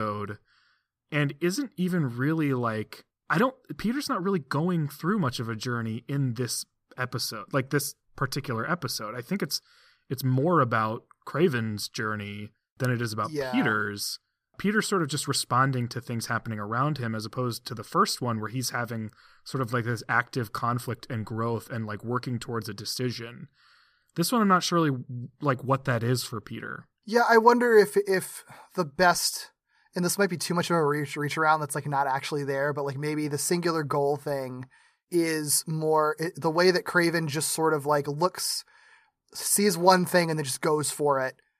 and isn't even really like I don't Peter's not really going through much of a journey in this episode, like this particular episode. I think it's it's more about craven's journey than it is about yeah. peter's peter's sort of just responding to things happening around him as opposed to the first one where he's having sort of like this active conflict and growth and like working towards a decision this one i'm not surely really like what that is for peter yeah i wonder if if the best and this might be too much of a reach, reach around that's like not actually there but like maybe the singular goal thing is more the way that craven just sort of like looks Sees one thing and then just goes for it